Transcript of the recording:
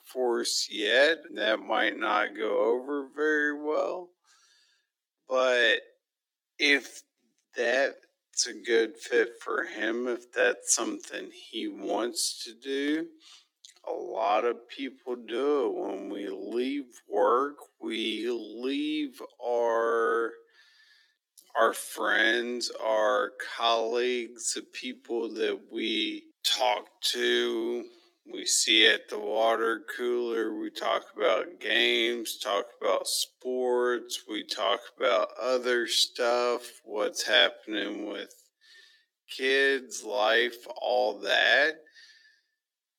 yet. And that might not go over very well. But if that's a good fit for him, if that's something he wants to do, a lot of people do it. When we leave work, we leave our our friends, our colleagues, the people that we talk to, we see at the water cooler, we talk about games, talk about sports, we talk about other stuff, what's happening with. Kids, life, all that,